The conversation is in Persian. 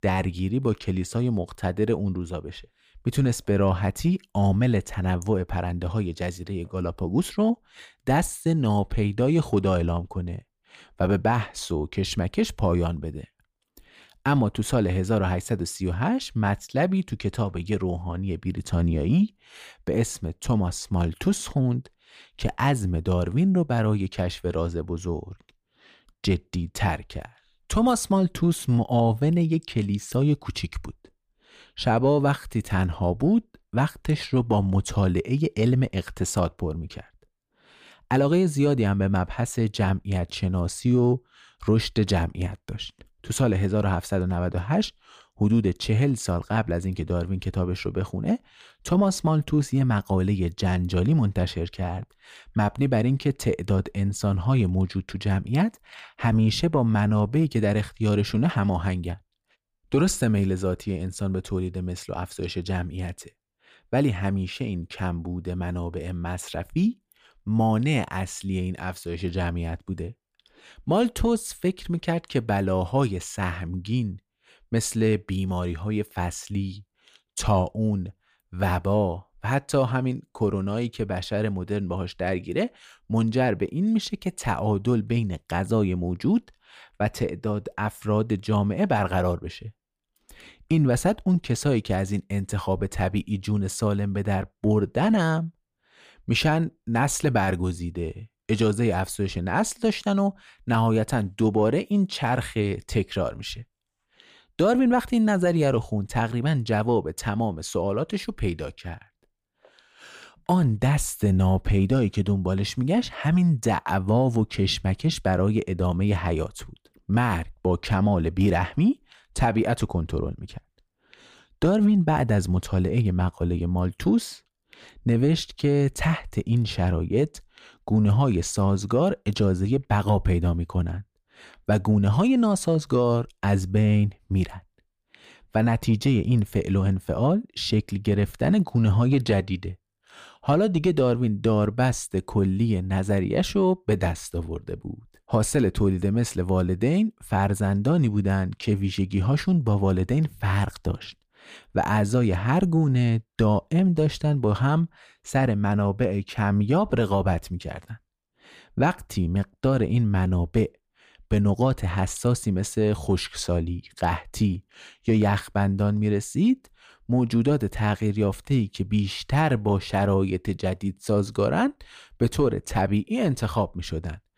درگیری با کلیسای مقتدر اون روزا بشه میتونست به راحتی عامل تنوع پرنده های جزیره گالاپاگوس رو دست ناپیدای خدا اعلام کنه و به بحث و کشمکش پایان بده. اما تو سال 1838 مطلبی تو کتاب یه روحانی بریتانیایی به اسم توماس مالتوس خوند که عزم داروین رو برای کشف راز بزرگ جدی تر کرد. توماس مالتوس معاون یک کلیسای کوچیک بود شبا وقتی تنها بود وقتش رو با مطالعه علم اقتصاد پر می کرد. علاقه زیادی هم به مبحث جمعیت شناسی و رشد جمعیت داشت. تو سال 1798 حدود چهل سال قبل از اینکه داروین کتابش رو بخونه توماس مالتوس یه مقاله جنجالی منتشر کرد مبنی بر اینکه تعداد های موجود تو جمعیت همیشه با منابعی که در اختیارشونه هماهنگه. درست میل ذاتی انسان به تولید مثل و افزایش جمعیت ولی همیشه این کمبود منابع مصرفی مانع اصلی این افزایش جمعیت بوده مالتوس فکر میکرد که بلاهای سهمگین مثل بیماری های فصلی تا وبا و حتی همین کرونایی که بشر مدرن باهاش درگیره منجر به این میشه که تعادل بین غذای موجود و تعداد افراد جامعه برقرار بشه این وسط اون کسایی که از این انتخاب طبیعی جون سالم به در بردنم میشن نسل برگزیده اجازه افزایش نسل داشتن و نهایتا دوباره این چرخ تکرار میشه داروین وقتی این نظریه رو خون تقریبا جواب تمام سوالاتش رو پیدا کرد آن دست ناپیدایی که دنبالش میگشت همین دعوا و کشمکش برای ادامه ی حیات بود. مرگ با کمال بیرحمی طبیعت رو کنترل میکرد داروین بعد از مطالعه مقاله مالتوس نوشت که تحت این شرایط گونه های سازگار اجازه بقا پیدا میکنند و گونه های ناسازگار از بین میرند و نتیجه این فعل و انفعال شکل گرفتن گونه های جدیده حالا دیگه داروین داربست کلی نظریش رو به دست آورده بود حاصل تولید مثل والدین فرزندانی بودند که ویژگی هاشون با والدین فرق داشت و اعضای هر گونه دائم داشتن با هم سر منابع کمیاب رقابت می کردن. وقتی مقدار این منابع به نقاط حساسی مثل خشکسالی، قحطی یا یخبندان می رسید موجودات تغییریافتهی که بیشتر با شرایط جدید سازگارند به طور طبیعی انتخاب می شدن